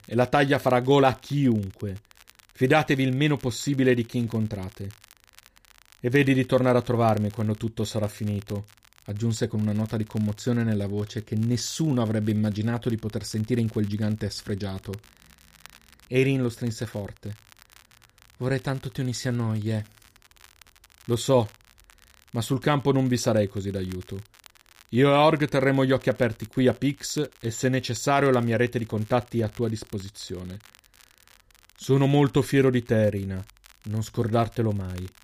e la taglia farà gola a chiunque. Fidatevi il meno possibile di chi incontrate. E vedi di tornare a trovarmi quando tutto sarà finito, aggiunse con una nota di commozione nella voce che nessuno avrebbe immaginato di poter sentire in quel gigante sfregiato. E lo strinse forte. Vorrei tanto ti unissi a noi, eh. Lo so, ma sul campo non vi sarei così d'aiuto. Io e Org terremo gli occhi aperti qui a Pix e, se necessario, la mia rete di contatti è a tua disposizione. Sono molto fiero di te, Rina. Non scordartelo mai.